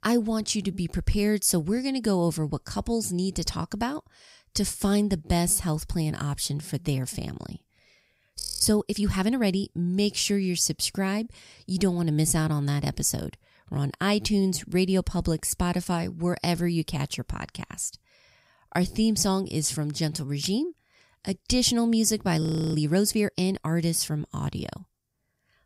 I want you to be prepared. So, we're going to go over what couples need to talk about to find the best health plan option for their family. So, if you haven't already, make sure you're subscribed. You don't want to miss out on that episode. We're on iTunes, Radio Public, Spotify, wherever you catch your podcast. Our theme song is from Gentle Regime. Additional music by Lee Rosevere, and artists from audio.